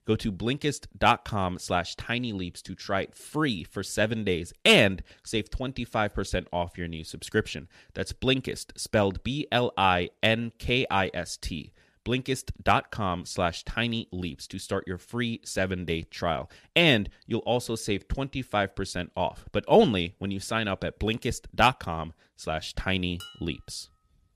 Go to Blinkist.com slash Tiny Leaps to try it free for seven days and save twenty-five percent off your new subscription. That's Blinkist, spelled B L I N K I S T. Blinkist.com slash tinyleaps to start your free seven-day trial. And you'll also save twenty-five percent off, but only when you sign up at blinkist.com slash tiny leaps.